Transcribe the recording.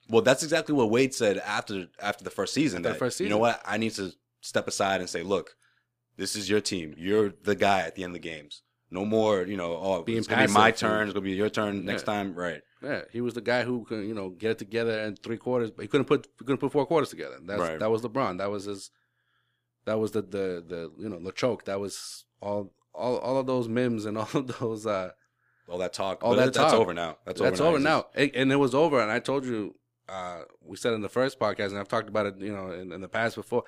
Well, that's exactly what Wade said after after, the first, season, after that, the first season you know what I need to step aside and say look, this is your team. You're the guy at the end of the games. No more, you know, oh, all be my turn and- It's going to be your turn next yeah. time. Right. Yeah, he was the guy who could, you know, get it together in three quarters, but he couldn't put he couldn't put four quarters together. That's right. that was LeBron. That was his that was the the the you know, the choke. That was all all, all of those mims and all of those uh, all that, talk. All but that that's talk. That's over now. That's over. That's now. Over now. It, and it was over, and I told you, uh, we said in the first podcast, and I've talked about it, you know, in, in the past before,